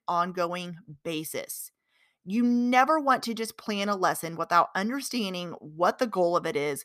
ongoing basis. You never want to just plan a lesson without understanding what the goal of it is,